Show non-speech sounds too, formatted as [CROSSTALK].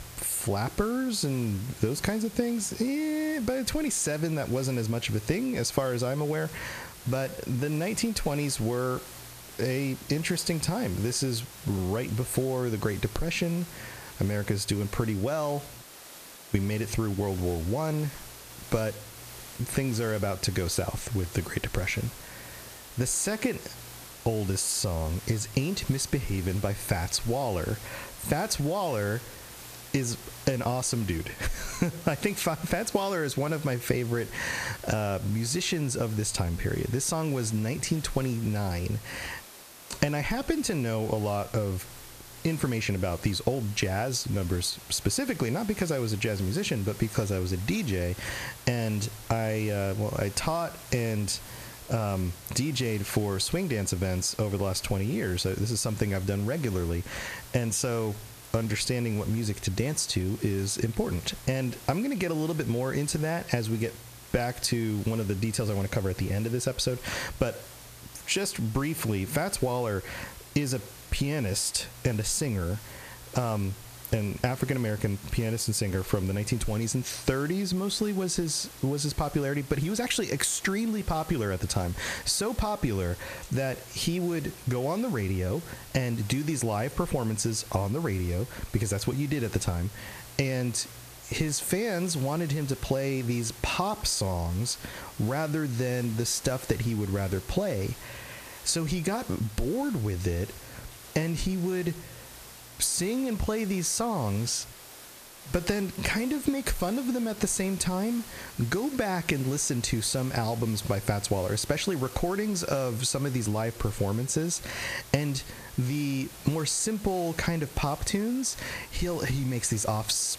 flappers and those kinds of things eh, by 27 that wasn't as much of a thing as far as i'm aware but the 1920s were a interesting time this is right before the great depression america's doing pretty well we made it through world war i but things are about to go south with the great depression the second oldest song is "Ain't Misbehavin'" by Fats Waller. Fats Waller is an awesome dude. [LAUGHS] I think Fats Waller is one of my favorite uh, musicians of this time period. This song was 1929, and I happen to know a lot of information about these old jazz numbers, specifically not because I was a jazz musician, but because I was a DJ, and I uh, well, I taught and. Um, dj for swing dance events over the last 20 years this is something i've done regularly and so understanding what music to dance to is important and i'm going to get a little bit more into that as we get back to one of the details i want to cover at the end of this episode but just briefly fats waller is a pianist and a singer um, an African-American pianist and singer from the 1920s and 30s mostly was his was his popularity but he was actually extremely popular at the time so popular that he would go on the radio and do these live performances on the radio because that's what you did at the time and his fans wanted him to play these pop songs rather than the stuff that he would rather play so he got bored with it and he would Sing and play these songs, but then kind of make fun of them at the same time. Go back and listen to some albums by Fats Waller, especially recordings of some of these live performances and the more simple kind of pop tunes. He'll he makes these off